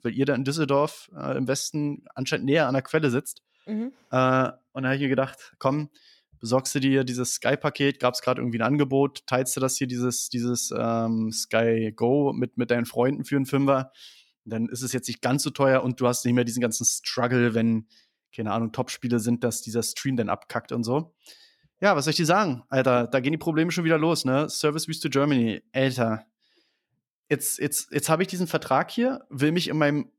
weil ihr da in Düsseldorf äh, im Westen anscheinend näher an der Quelle sitzt. Mhm. Äh, und habe mir gedacht, komm. Besorgst du dir dieses Sky-Paket, gab es gerade irgendwie ein Angebot? Teilst du das hier, dieses, dieses ähm, Sky Go mit, mit deinen Freunden für ein Fünfer? Dann ist es jetzt nicht ganz so teuer und du hast nicht mehr diesen ganzen Struggle, wenn, keine Ahnung, Top-Spiele sind, dass dieser Stream dann abkackt und so. Ja, was soll ich dir sagen? Alter, da gehen die Probleme schon wieder los, ne? Service v to Germany, Alter, jetzt, jetzt, jetzt habe ich diesen Vertrag hier, will mich in meinem